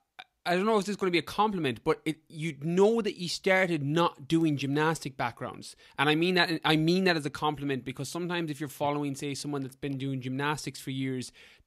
I don't know if this is going to be a compliment, but it, you know that you started not doing gymnastic backgrounds, and I mean that. I mean that as a compliment because sometimes if you're following, say, someone that's been doing gymnastics for years,